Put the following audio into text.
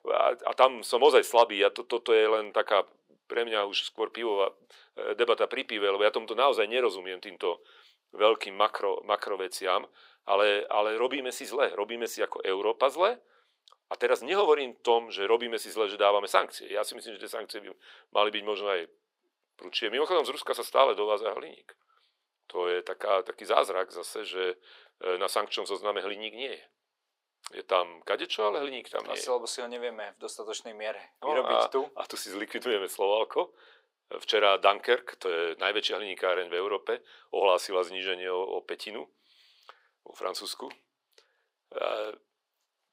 a, a tam som ozaj slabý a to, toto je len taká pre mňa už skôr pivová debata pri pive, lebo ja tomto naozaj nerozumiem týmto veľkým makro makroveciam, ale, ale robíme si zle. Robíme si ako Európa zle. A teraz nehovorím tom, že robíme si zle, že dávame sankcie. Ja si myslím, že tie sankcie by mali byť možno aj prúčie. Mimochodom, z Ruska sa stále dováza hliník. To je taká, taký zázrak zase, že na sankčnom zozname hliník nie je. Je tam kadečo, ale hliník tam nie je. Asi lebo si ho nevieme v dostatočnej miere no, vyrobiť a, tu. A tu si zlikvidujeme sloválko. Včera Dunkirk, to je najväčšia hliníkáreň v Európe, ohlásila zniženie o, o petinu, vo francúzsku.